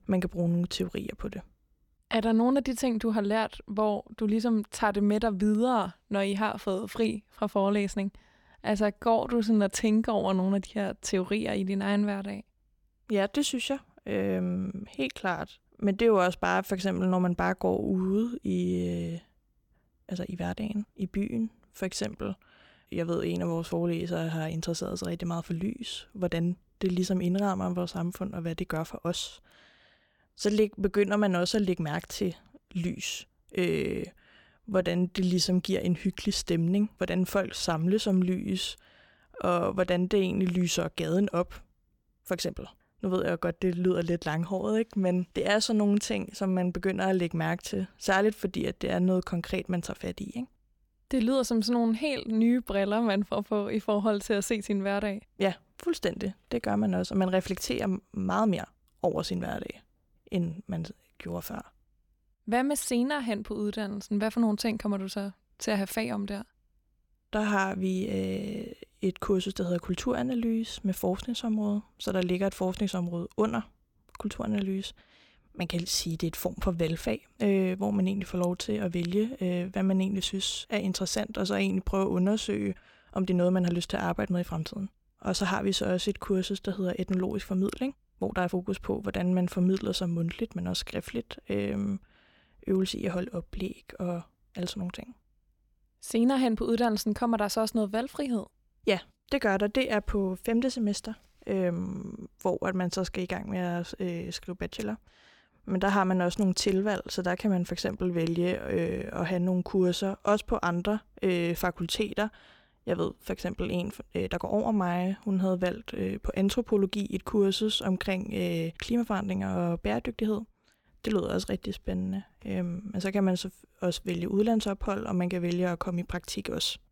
man kan bruge nogle teorier på det. Er der nogle af de ting, du har lært, hvor du ligesom tager det med dig videre, når I har fået fri fra forelæsning? Altså går du sådan at tænke over nogle af de her teorier i din egen hverdag? Ja, det synes jeg. Øhm, helt klart. Men det er jo også bare, for eksempel, når man bare går ude i, øh, altså i hverdagen, i byen, for eksempel. Jeg ved, at en af vores forelæsere har interesseret sig rigtig meget for lys. Hvordan det ligesom indrammer vores samfund, og hvad det gør for os så begynder man også at lægge mærke til lys. Øh, hvordan det ligesom giver en hyggelig stemning, hvordan folk samles om lys, og hvordan det egentlig lyser gaden op, for eksempel. Nu ved jeg jo godt, det lyder lidt langhåret, ikke? men det er så nogle ting, som man begynder at lægge mærke til, særligt fordi, at det er noget konkret, man tager fat i. Ikke? Det lyder som sådan nogle helt nye briller, man får på i forhold til at se sin hverdag. Ja, fuldstændig. Det gør man også, og man reflekterer meget mere over sin hverdag end man gjorde før. Hvad med senere hen på uddannelsen? Hvad for nogle ting kommer du så til at have fag om der? Der har vi et kursus, der hedder kulturanalyse med forskningsområde. Så der ligger et forskningsområde under kulturanalyse. Man kan sige, at det er et form for valgfag, hvor man egentlig får lov til at vælge, hvad man egentlig synes er interessant, og så egentlig prøve at undersøge, om det er noget, man har lyst til at arbejde med i fremtiden. Og så har vi så også et kursus, der hedder etnologisk formidling, hvor der er fokus på, hvordan man formidler sig mundtligt, men også skriftligt. Øh, øvelse i at holde oplæg og altså sådan nogle ting. Senere hen på uddannelsen kommer der så også noget valgfrihed. Ja, det gør der. Det er på 5. semester, øh, hvor at man så skal i gang med at øh, skrive bachelor. Men der har man også nogle tilvalg, så der kan man for eksempel vælge øh, at have nogle kurser, også på andre øh, fakulteter. Jeg ved for eksempel en, der går over mig, hun havde valgt på antropologi et kursus omkring klimaforandringer og bæredygtighed. Det lød også rigtig spændende. Men så kan man så også vælge udlandsophold, og man kan vælge at komme i praktik også.